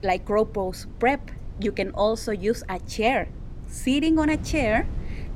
like crow pose prep. You can also use a chair. Sitting on a chair,